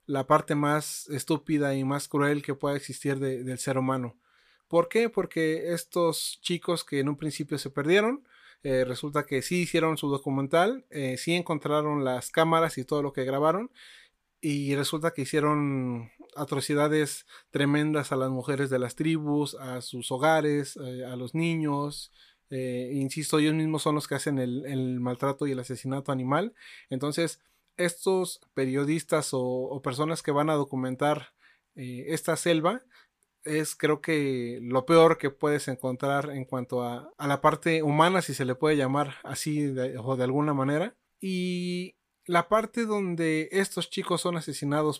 la parte más estúpida y más cruel que pueda existir de, del ser humano. ¿Por qué? Porque estos chicos que en un principio se perdieron, eh, resulta que sí hicieron su documental, eh, sí encontraron las cámaras y todo lo que grabaron. Y resulta que hicieron atrocidades tremendas a las mujeres de las tribus, a sus hogares, a los niños. Eh, insisto, ellos mismos son los que hacen el, el maltrato y el asesinato animal. Entonces, estos periodistas o, o personas que van a documentar eh, esta selva es, creo que, lo peor que puedes encontrar en cuanto a, a la parte humana, si se le puede llamar así de, o de alguna manera. Y. La parte donde estos chicos son asesinados